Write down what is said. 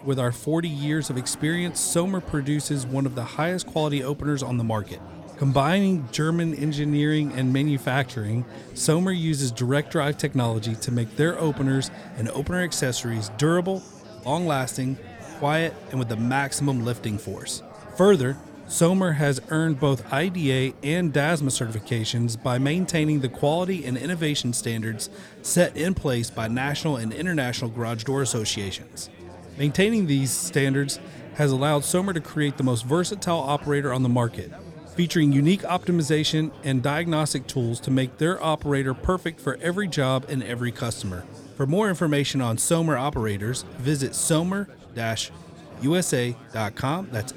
with our 40 years of experience Somer produces one of the highest quality openers on the market Combining German engineering and manufacturing, SOMER uses direct drive technology to make their openers and opener accessories durable, long lasting, quiet, and with the maximum lifting force. Further, SOMER has earned both IDA and DASMA certifications by maintaining the quality and innovation standards set in place by national and international garage door associations. Maintaining these standards has allowed SOMER to create the most versatile operator on the market. Featuring unique optimization and diagnostic tools to make their operator perfect for every job and every customer. For more information on SOMER operators, visit SOMER USA.com, that's